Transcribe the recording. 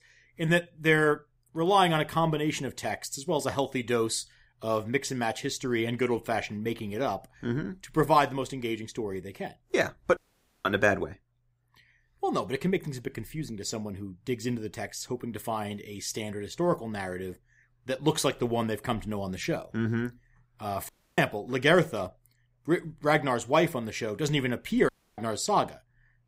in that they're relying on a combination of texts as well as a healthy dose of mix and match history and good old-fashioned making it up mm-hmm. to provide the most engaging story they can. yeah, but not in a bad way. well, no, but it can make things a bit confusing to someone who digs into the texts hoping to find a standard historical narrative that looks like the one they've come to know on the show. Mm-hmm. Uh, for example, legartha. R- Ragnar's wife on the show doesn't even appear Ragnar's saga. Uh,